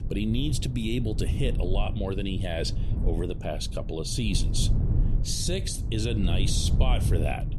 but he needs to be able to hit a lot more than he has over the past couple of seasons. Sixth is a nice spot for that.